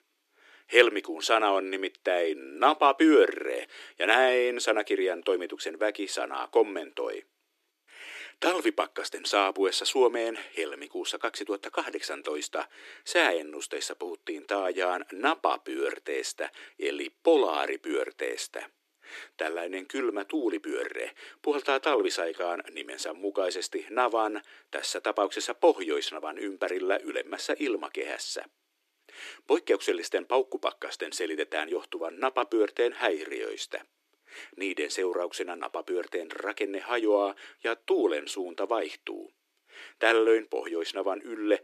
Helmikuun sana on nimittäin napapyörre, ja näin sanakirjan toimituksen väki sanaa kommentoi. Talvipakkasten saapuessa Suomeen helmikuussa 2018 sääennusteissa puhuttiin taajaan napapyörteestä eli polaaripyörteestä. Tällainen kylmä tuulipyörre puhaltaa talvisaikaan nimensä mukaisesti navan, tässä tapauksessa pohjoisnavan ympärillä ylemmässä ilmakehässä. Poikkeuksellisten paukkupakkasten selitetään johtuvan napapyörteen häiriöistä. Niiden seurauksena napapyörteen rakenne hajoaa ja tuulen suunta vaihtuu. Tällöin pohjoisnavan ylle